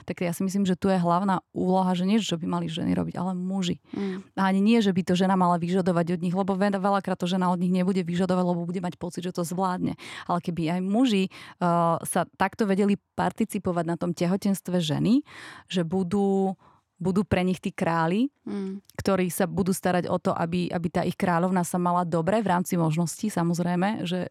tak ja si myslím, že tu je hlavná úloha, že nie, že by mali ženy robiť, ale muži. Mm. A ani nie, že by to žena mala vyžadovať od nich, lebo veľakrát to žena od nich nebude vyžadovať, lebo bude mať pocit, že to zvládne. Ale keby aj muži uh, sa takto vedeli participovať na tom tehotenstve ženy, že budú budú pre nich tí králi, mm. ktorí sa budú starať o to, aby, aby tá ich kráľovna sa mala dobre v rámci možností, samozrejme, že,